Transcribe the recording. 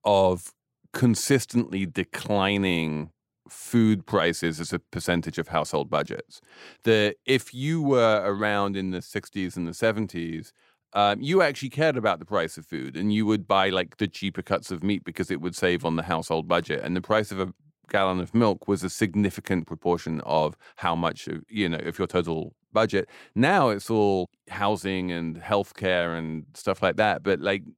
of consistently declining food prices as a percentage of household budgets the if you were around in the 60s and the 70s um, you actually cared about the price of food and you would buy like the cheaper cuts of meat because it would save on the household budget and the price of a gallon of milk was a significant proportion of how much you know if your total Budget. Now it's all housing and healthcare and stuff like that. But like